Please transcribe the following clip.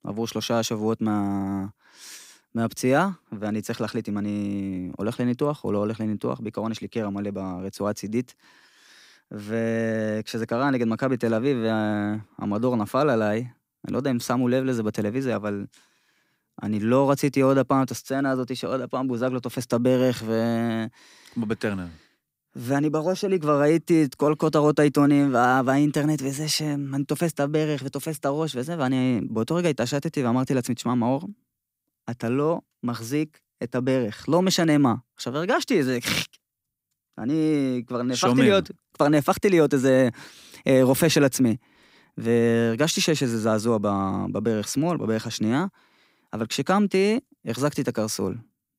שלושה שבועות מה... מהפציעה, ואני צריך להחליט אם אני הולך לניתוח או לא הולך לניתוח. בעיקרון יש לי קרע מלא ברצועה הצידית. וכשזה קרה נגד מכבי תל אביב, והמדור וה... נפל עליי, אני לא יודע אם שמו לב לזה בטלוויזיה, אבל אני לא רציתי עוד הפעם את הסצנה הזאת, שעוד פעם בוזגלו לא תופס את הברך, ו... כמו בטרנר. ואני בראש שלי כבר ראיתי את כל כותרות העיתונים, וה... והאינטרנט, וזה שאני תופס את הברך, ותופס את הראש, וזה, ואני באותו רגע התעשתתי ואמרתי לעצמי, תשמע, מאור, אתה לא מחזיק את הברך, לא משנה מה. עכשיו, הרגשתי איזה... אני כבר נהפכתי, שומר. להיות, כבר נהפכתי להיות איזה אה, רופא של עצמי. והרגשתי שיש איזה זעזוע בברך שמאל, בברך השנייה, אבל כשקמתי, החזקתי את הקרסול.